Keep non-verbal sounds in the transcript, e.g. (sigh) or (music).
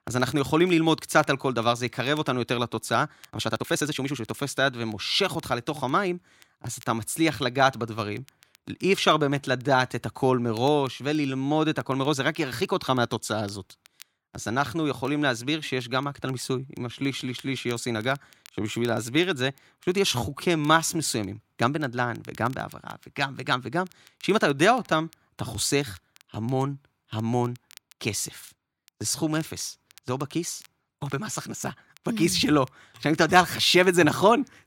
אז אנחנו יכולים ללמוד קצת על כל דבר, זה יקרב אותנו יותר לתוצאה, אבל כשאתה תופס איזשהו מישהו שתופס את היד ומושך אותך לתוך המים, אז אתה מצליח לגעת בדברים. אי אפשר באמת לדעת את הכל מראש וללמוד את הכל מראש, זה רק ירחיק אותך מהתוצאה הזאת. אז אנחנו יכולים להסביר שיש גם אקט על מיסוי, עם השליש, לי, שליש, שליש, יוסי נגע, שבשביל להסביר את זה, פשוט יש חוקי מס מסוימים, גם בנדלן וגם בהעברה וגם וגם וגם, שאם אתה יודע אותם, אתה חוסך המון המון כסף. זה סכום אפס. זה או בכיס או במס הכנסה, בכיס (laughs) שלו. עכשיו, אם אתה יודע לחשב את זה נכון,